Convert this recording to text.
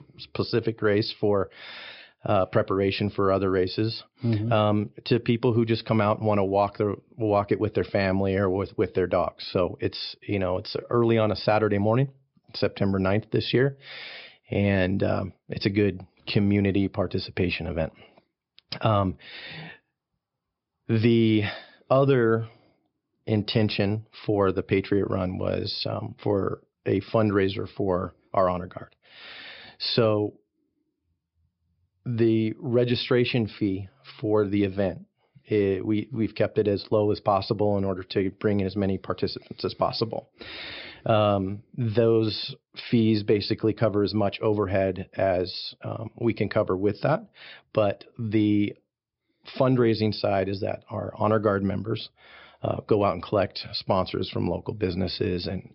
specific race for uh, preparation for other races mm-hmm. um, to people who just come out and want to walk their, walk it with their family or with, with their dogs. So it's you know it's early on a Saturday morning, September 9th this year. and um, it's a good community participation event. Um the other intention for the Patriot Run was um, for a fundraiser for our Honor Guard. So the registration fee for the event it, we we've kept it as low as possible in order to bring in as many participants as possible. Um, those fees basically cover as much overhead as, um, we can cover with that. But the fundraising side is that our honor guard members, uh, go out and collect sponsors from local businesses and,